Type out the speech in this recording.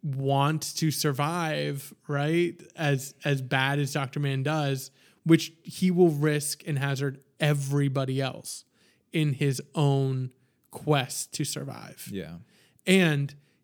wants to survive, right? As as bad as Dr. Man does, which he will risk and hazard everybody else in his own quest to survive. Yeah. And